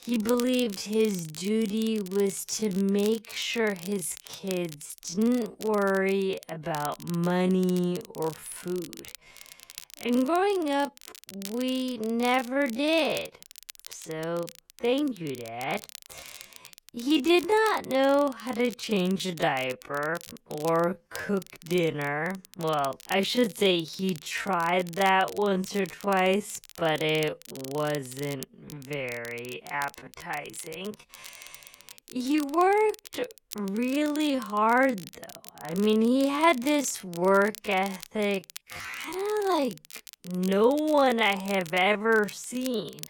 He believed his duty was to make sure his kids didn't worry about money or food. And growing up, we never did. So, thank you, Dad. He did not know how to change a diaper or cook dinner. Well, I should say he tried that once or twice, but it wasn't very appetizing. He worked really hard, though. I mean, he had this work ethic kind of like no one I have ever seen.